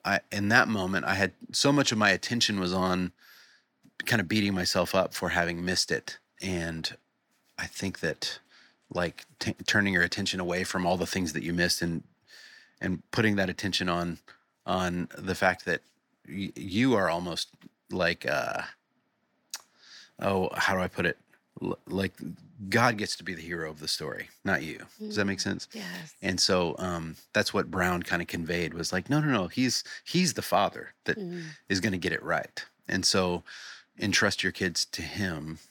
I, in that moment I had so much of my attention was on kind of beating myself up for having missed it. And I think that like t- turning your attention away from all the things that you missed and, and putting that attention on, on the fact that y- you are almost like, uh, oh, how do I put it? L- like god gets to be the hero of the story not you does that make sense yes. and so um, that's what brown kind of conveyed was like no no no he's he's the father that mm. is going to get it right and so entrust your kids to him